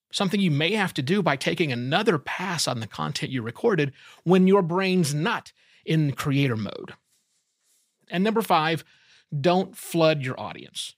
something you may have to do by taking another pass on the content you recorded when your brain's not in creator mode. And number five, don't flood your audience.